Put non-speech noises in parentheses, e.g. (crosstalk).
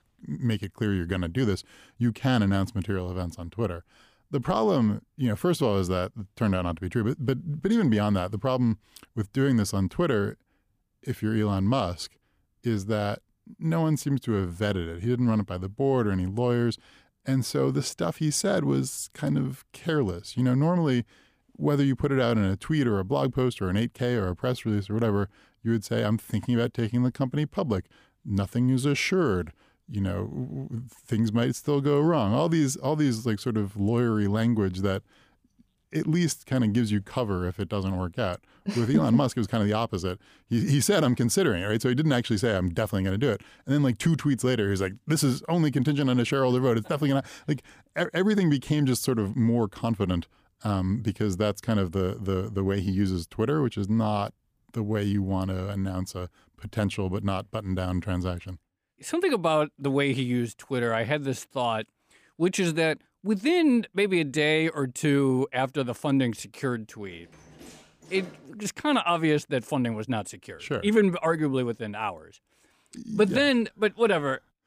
make it clear you're gonna do this, you can announce material events on Twitter the problem you know first of all is that it turned out not to be true but, but but even beyond that the problem with doing this on twitter if you're elon musk is that no one seems to have vetted it he didn't run it by the board or any lawyers and so the stuff he said was kind of careless you know normally whether you put it out in a tweet or a blog post or an 8k or a press release or whatever you would say i'm thinking about taking the company public nothing is assured you know, things might still go wrong. All these, all these, like, sort of lawyery language that at least kind of gives you cover if it doesn't work out. With Elon (laughs) Musk, it was kind of the opposite. He, he said, I'm considering it, right? So he didn't actually say, I'm definitely going to do it. And then, like, two tweets later, he's like, this is only contingent on a shareholder vote. It's definitely going to... Like, everything became just sort of more confident um, because that's kind of the, the, the way he uses Twitter, which is not the way you want to announce a potential but not button-down transaction. Something about the way he used Twitter, I had this thought, which is that within maybe a day or two after the funding secured tweet, it was kind of obvious that funding was not secured, sure. even arguably within hours. But yeah. then, but whatever.